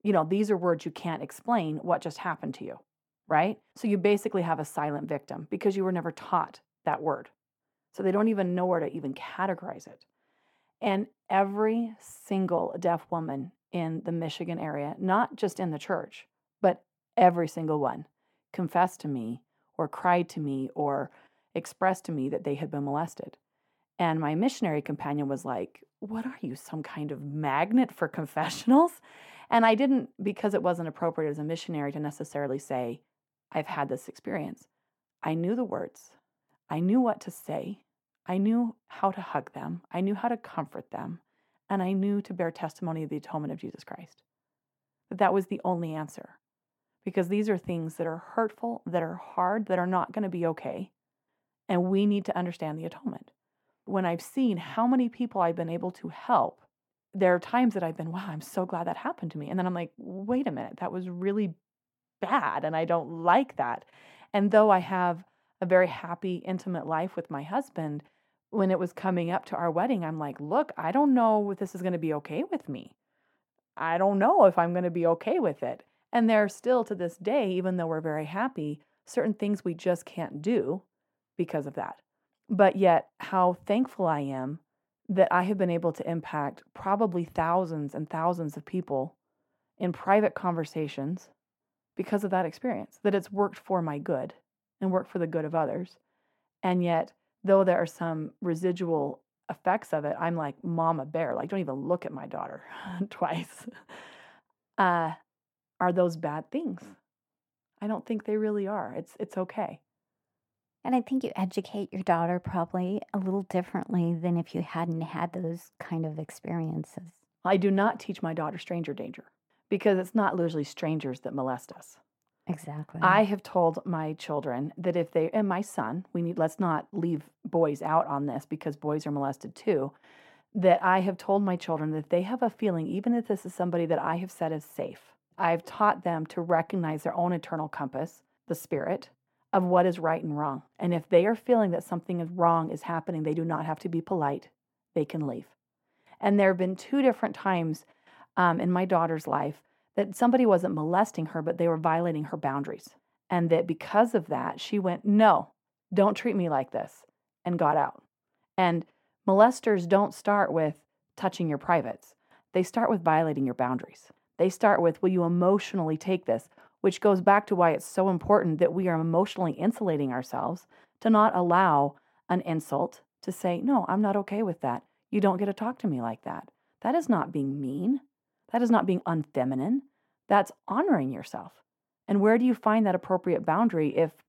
you know, these are words you can't explain what just happened to you, right? So you basically have a silent victim because you were never taught that word. So, they don't even know where to even categorize it. And every single deaf woman in the Michigan area, not just in the church, but every single one confessed to me or cried to me or expressed to me that they had been molested. And my missionary companion was like, What are you, some kind of magnet for confessionals? And I didn't, because it wasn't appropriate as a missionary to necessarily say, I've had this experience. I knew the words, I knew what to say. I knew how to hug them. I knew how to comfort them. And I knew to bear testimony of the atonement of Jesus Christ. That was the only answer because these are things that are hurtful, that are hard, that are not going to be okay. And we need to understand the atonement. When I've seen how many people I've been able to help, there are times that I've been, wow, I'm so glad that happened to me. And then I'm like, wait a minute, that was really bad. And I don't like that. And though I have a very happy, intimate life with my husband, When it was coming up to our wedding, I'm like, look, I don't know if this is going to be okay with me. I don't know if I'm going to be okay with it. And there are still to this day, even though we're very happy, certain things we just can't do because of that. But yet, how thankful I am that I have been able to impact probably thousands and thousands of people in private conversations because of that experience, that it's worked for my good and worked for the good of others. And yet, Though there are some residual effects of it, I'm like mama bear, like don't even look at my daughter twice. Uh, are those bad things? I don't think they really are. It's, it's okay. And I think you educate your daughter probably a little differently than if you hadn't had those kind of experiences. I do not teach my daughter stranger danger because it's not literally strangers that molest us. Exactly. I have told my children that if they, and my son, we need, let's not leave boys out on this because boys are molested too. That I have told my children that they have a feeling, even if this is somebody that I have said is safe, I've taught them to recognize their own eternal compass, the spirit of what is right and wrong. And if they are feeling that something is wrong is happening, they do not have to be polite. They can leave. And there have been two different times um, in my daughter's life. That somebody wasn't molesting her, but they were violating her boundaries. And that because of that, she went, No, don't treat me like this and got out. And molesters don't start with touching your privates, they start with violating your boundaries. They start with, Will you emotionally take this? Which goes back to why it's so important that we are emotionally insulating ourselves to not allow an insult to say, No, I'm not okay with that. You don't get to talk to me like that. That is not being mean. That is not being unfeminine. That's honoring yourself. And where do you find that appropriate boundary if